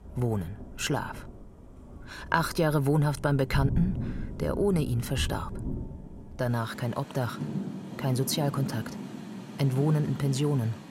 Wohnen, Schlaf. Acht Jahre Wohnhaft beim Bekannten, der ohne ihn verstarb. Danach kein Obdach, kein Sozialkontakt, entwohnenden in Pensionen,